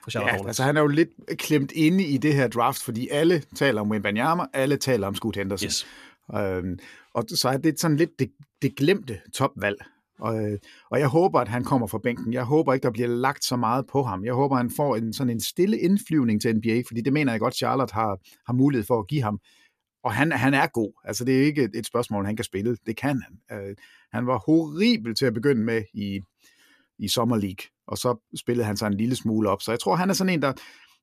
på Charlotte ja, Altså, han er jo lidt klemt inde i det her draft, fordi alle taler om Wayne alle taler om Scoot Øhm, og så er det sådan lidt det, det glemte topvalg og, og jeg håber at han kommer fra bænken jeg håber ikke der bliver lagt så meget på ham jeg håber at han får en sådan en stille indflyvning til NBA, fordi det mener jeg godt Charlotte har, har mulighed for at give ham og han, han er god, altså det er ikke et, et spørgsmål han kan spille, det kan han øh, han var horribel til at begynde med i, i sommerleague og så spillede han sig en lille smule op så jeg tror han er sådan en der,